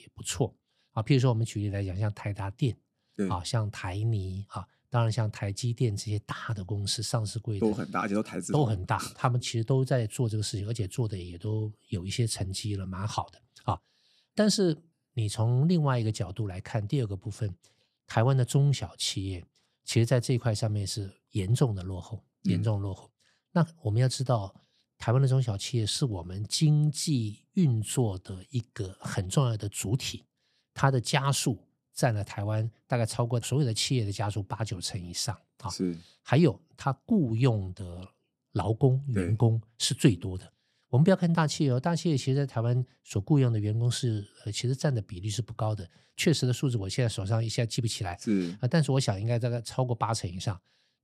不错啊。譬如说我们举例来讲，像台达电，啊，像台泥啊。当然，像台积电这些大的公司、上市公司都很大，都都很大。他们其实都在做这个事情，而且做的也都有一些成绩了，蛮好的啊。但是你从另外一个角度来看，第二个部分，台湾的中小企业，其实在这一块上面是严重的落后，嗯、严重的落后。那我们要知道，台湾的中小企业是我们经济运作的一个很重要的主体，它的加速。占了台湾大概超过所有的企业的家族八九成以上啊，是还有他雇佣的劳工员工是最多的。我们不要看大企业，哦，大企业其实在台湾所雇佣的员工是呃，其实占的比例是不高的。确实的数字，我现在手上一下记不起来，是啊，但是我想应该大概超过八成以上